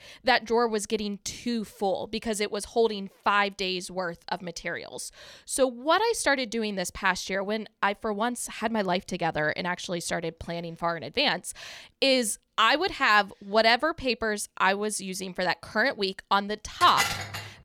that drawer was getting too full because it was holding 5 days worth of materials. So what I started doing this past year when I, for once, had my life together and actually started planning far in advance is I would have whatever papers I was using for that current week on the top.